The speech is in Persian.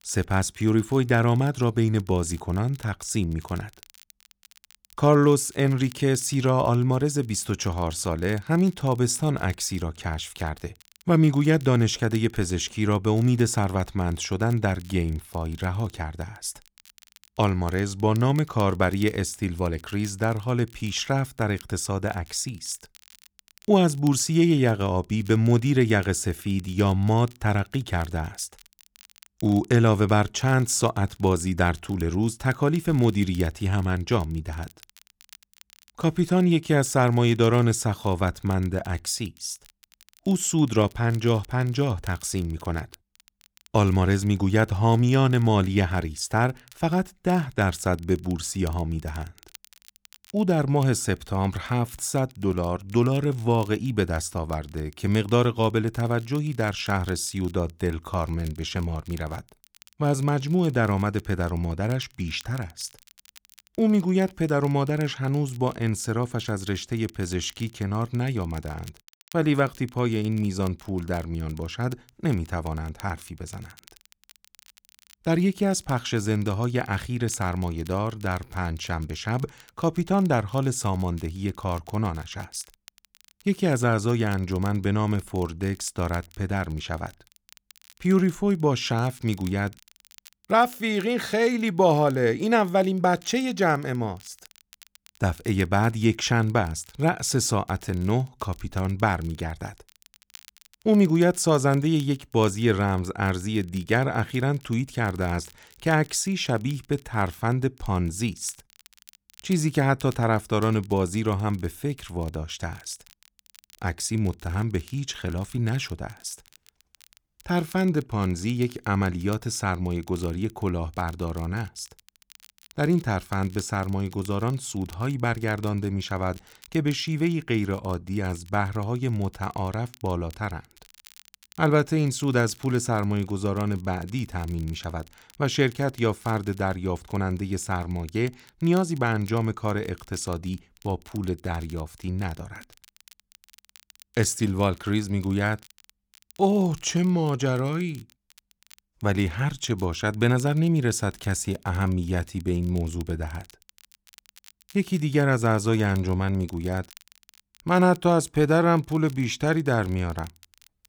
سپس پیوریفوی درآمد را بین بازیکنان تقسیم می کند کارلوس انریکه سیرا آلمارز 24 ساله همین تابستان عکسی را کشف کرده و میگوید دانشکده پزشکی را به امید ثروتمند شدن در گیم فای رها کرده است آلمارز با نام کاربری استیل والکریز در حال پیشرفت در اقتصاد عکسی است. او از بورسیه یق آبی به مدیر یق سفید یا ماد ترقی کرده است. او علاوه بر چند ساعت بازی در طول روز تکالیف مدیریتی هم انجام می دهد. کاپیتان یکی از سرمایهداران سخاوتمند عکسی است. او سود را پنجاه پنجاه تقسیم می کند. آلمارز میگوید حامیان مالی هریستر فقط ده درصد به بورسی ها می دهند. او در ماه سپتامبر 700 دلار دلار واقعی به دست آورده که مقدار قابل توجهی در شهر سیوداد دلکارمن کارمن به شمار می رود و از مجموع درآمد پدر و مادرش بیشتر است. او میگوید پدر و مادرش هنوز با انصرافش از رشته پزشکی کنار نیامدهاند ولی وقتی پای این میزان پول در میان باشد نمیتوانند حرفی بزنند. در یکی از پخش زنده های اخیر سرمایهدار در پنج شنبه شب کاپیتان در حال ساماندهی کارکنانش است. یکی از اعضای انجمن به نام فوردکس دارد پدر می شود. پیوریفوی با شف می گوید رفیقین خیلی باحاله این اولین بچه جمع ماست. دفعه بعد یک شنبه است. رأس ساعت نه کاپیتان برمیگردد. او میگوید سازنده یک بازی رمز ارزی دیگر اخیرا توییت کرده است که عکسی شبیه به ترفند پانزی است. چیزی که حتی طرفداران بازی را هم به فکر واداشته است. عکسی متهم به هیچ خلافی نشده است. ترفند پانزی یک عملیات سرمایه گذاری کلاهبردارانه است. در این ترفند به سرمایه گذاران سودهایی برگردانده می شود که به شیوهی غیرعادی از بهره متعارف بالاترند. البته این سود از پول سرمایه گذاران بعدی تأمین می شود و شرکت یا فرد دریافت کننده سرمایه نیازی به انجام کار اقتصادی با پول دریافتی ندارد. استیل والکریز می گوید oh, چه ماجرایی؟ ولی هرچه باشد به نظر نمی رسد کسی اهمیتی به این موضوع بدهد. یکی دیگر از اعضای انجمن می گوید من حتی از پدرم پول بیشتری در میارم.